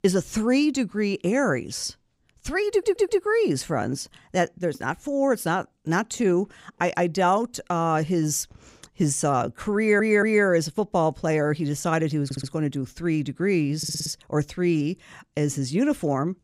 is a three-degree Aries, three degrees, friends. That there's not four. It's not not two. I, I doubt uh, his his uh, career as a football player. He decided he was going to do three degrees or three as his uniform